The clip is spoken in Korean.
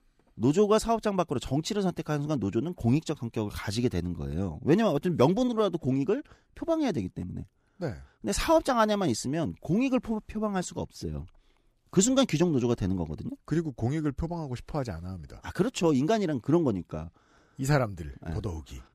노조가 사업장 밖으로 정치를 선택하는 순간 노조는 공익적 성격을 가지게 되는 거예요. 왜냐하면 어쨌든 명분으로라도 공익을 표방해야 되기 때문에. 네. 근데 사업장 안에만 있으면 공익을 표방할 수가 없어요. 그 순간 규정노조가 되는 거거든요. 그리고 공익을 표방하고 싶어 하지 않아 합니다. 아, 그렇죠. 인간이란 그런 거니까. 이 사람들 보도우기 네.